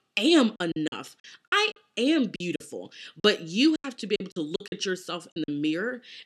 am enough i and beautiful but you have to be able to look at yourself in the mirror